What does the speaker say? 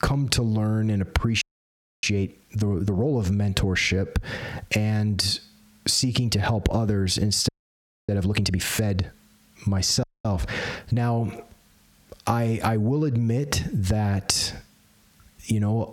come to learn and appreciate the the role of mentorship and seeking to help others instead of looking to be fed myself. Now I, I will admit that you know